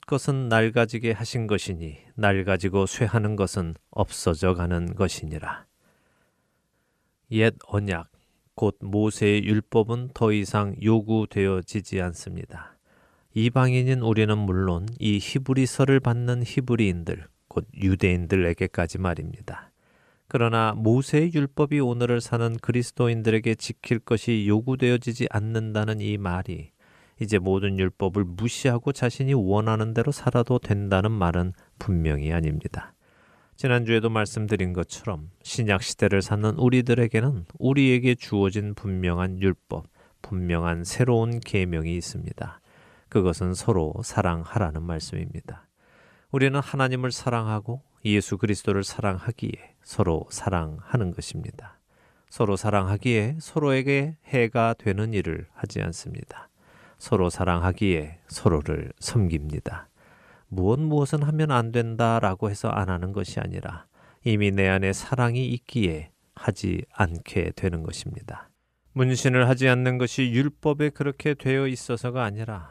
것은 낡아지게 하신 것이니 낡아지고 쇠하는 것은 없어져가는 것이니라 옛 언약 곧 모세의 율법은 더 이상 요구되어지지 않습니다 이방인인 우리는 물론 이 히브리서를 받는 히브리인들 곧 유대인들에게까지 말입니다. 그러나 모세의 율법이 오늘을 사는 그리스도인들에게 지킬 것이 요구되어지지 않는다는 이 말이 이제 모든 율법을 무시하고 자신이 원하는 대로 살아도 된다는 말은 분명히 아닙니다. 지난주에도 말씀드린 것처럼 신약 시대를 사는 우리들에게는 우리에게 주어진 분명한 율법, 분명한 새로운 계명이 있습니다. 그것은 서로 사랑하라는 말씀입니다. 우리는 하나님을 사랑하고 예수 그리스도를 사랑하기에 서로 사랑하는 것입니다. 서로 사랑하기에 서로에게 해가 되는 일을 하지 않습니다. 서로 사랑하기에 서로를 섬깁니다. 무엇 무엇은 하면 안 된다라고 해서 안 하는 것이 아니라 이미 내 안에 사랑이 있기에 하지 않게 되는 것입니다. 문신을 하지 않는 것이 율법에 그렇게 되어 있어서가 아니라